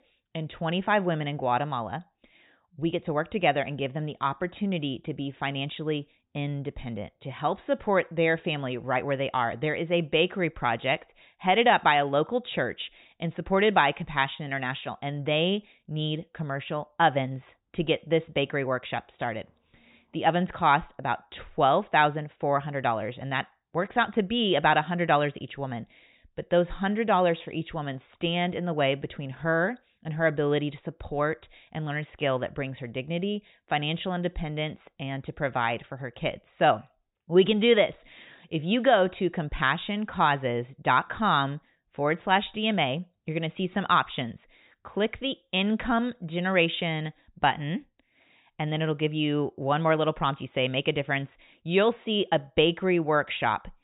And 25 women in Guatemala, we get to work together and give them the opportunity to be financially independent, to help support their family right where they are. There is a bakery project headed up by a local church and supported by Compassion International, and they need commercial ovens to get this bakery workshop started. The ovens cost about $12,400, and that works out to be about $100 each woman. But those $100 for each woman stand in the way between her and her ability to support and learn a skill that brings her dignity, financial independence, and to provide for her kids. So we can do this. If you go to compassioncauses.com forward slash DMA, you're going to see some options. Click the income generation button, and then it'll give you one more little prompt. You say, Make a difference. You'll see a bakery workshop